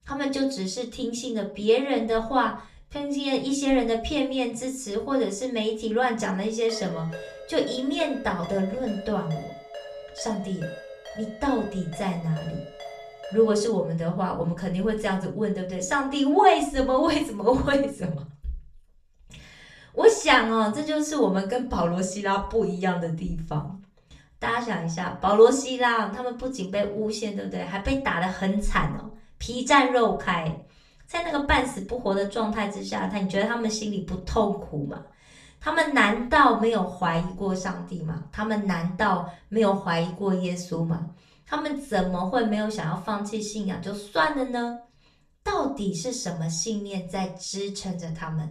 他们就只是听信了别人的话，听见一些人的片面之词，或者是媒体乱讲了一些什么，就一面倒的论断我。上帝呀、啊！你到底在哪里？如果是我们的话，我们肯定会这样子问，对不对？上帝，为什么？为什么？为什么？我想哦，这就是我们跟保罗、希拉不一样的地方。大家想一下，保罗、希拉他们不仅被诬陷，对不对？还被打的很惨哦，皮绽肉开，在那个半死不活的状态之下，他你觉得他们心里不痛苦吗？他们难道没有怀疑过上帝吗？他们难道没有怀疑过耶稣吗？他们怎么会没有想要放弃信仰就算了呢？到底是什么信念在支撑着他们